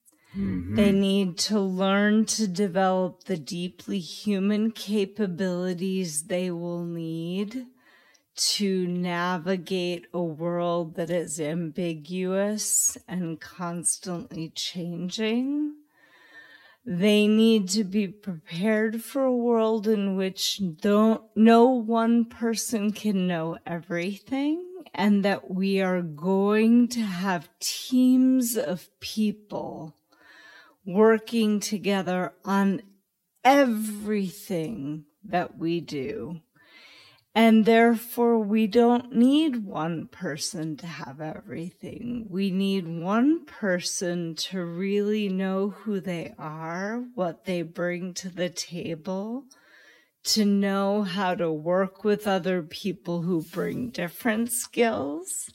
Mm-hmm. They need to learn to develop the deeply human capabilities they will need to navigate a world that is ambiguous and constantly changing. They need to be prepared for a world in which don't, no one person can know everything and that we are going to have teams of people working together on Everything that we do. And therefore, we don't need one person to have everything. We need one person to really know who they are, what they bring to the table, to know how to work with other people who bring different skills.